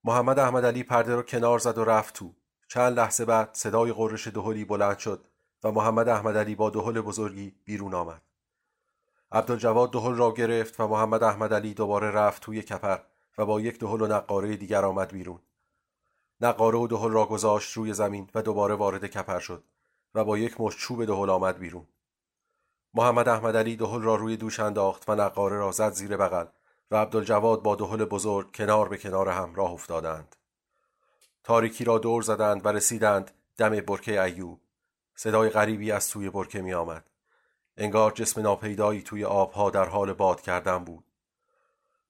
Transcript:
محمد احمد علی پرده رو کنار زد و رفت تو چند لحظه بعد صدای قرش دهلی بلند شد و محمد احمد علی با دهل بزرگی بیرون آمد عبدالجواد دهل را گرفت و محمد احمد علی دوباره رفت توی کپر و با یک دهل و نقاره دیگر آمد بیرون نقاره و دهل را گذاشت روی زمین و دوباره وارد کپر شد و با یک مشت چوب دهل آمد بیرون محمد احمد علی دهل را روی دوش انداخت و نقاره را زد زیر بغل و عبدالجواد با دهل بزرگ کنار به کنار هم راه افتادند تاریکی را دور زدند و رسیدند دم برکه ایوب صدای غریبی از سوی برکه می آمد انگار جسم ناپیدایی توی آبها در حال باد کردن بود